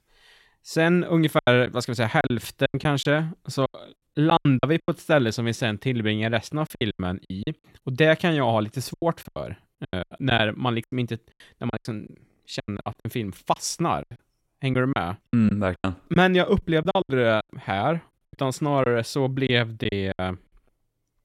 Sen ungefär, vad ska vi säga, hälften kanske. Så landar vi på ett ställe som vi sen tillbringar resten av filmen i. Och det kan jag ha lite svårt för. Eh, när man liksom inte, när man liksom känner att en film fastnar. Hänger du med? Mm, verkligen. Men jag upplevde aldrig det här. Utan snarare så blev det